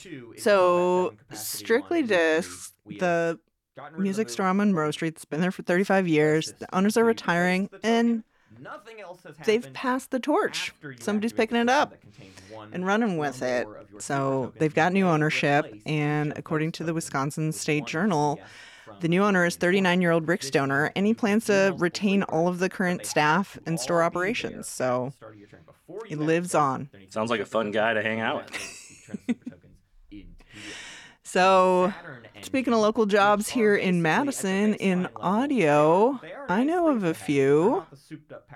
So strictly discs, the music store on Monroe Street has been there for thirty-five years. The owners are retiring and. They've passed the torch. Somebody's picking it up and running with it. So they've got new ownership. And according to the Wisconsin State Journal, the new owner is 39-year-old donor and he plans to retain all of the current staff and store operations. So it lives on. Sounds like a fun guy to hang out with. so speaking of local jobs here in Madison, in audio, I know of a few.